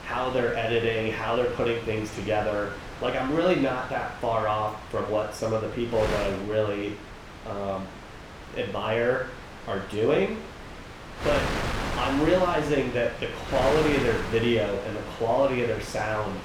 how they're editing how they're putting things together like i'm really not that far off from what some of the people that i really um, admire are doing but i'm realizing that the quality of their video and the quality of their sound